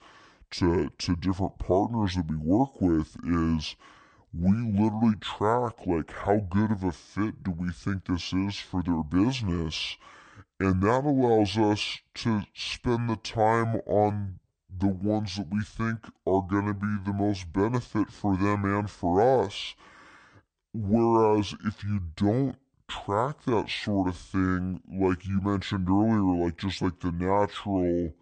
to, to different partners that we work with is we literally track like how good of a fit do we think this is for their business. And that allows us to spend the time on the ones that we think are going to be the most benefit for them and for us. Whereas if you don't track that sort of thing, like you mentioned earlier, like just like the natural,